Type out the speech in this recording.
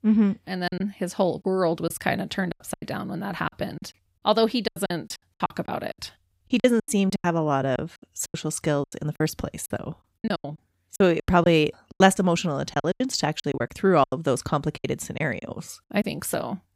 Mm-hmm. And then his whole world was kind of turned upside down when that happened. Although he doesn't talk about it. He doesn't seem to have a lot of social skills in the first place, though. No. So, probably less emotional intelligence to actually work through all of those complicated scenarios. I think so.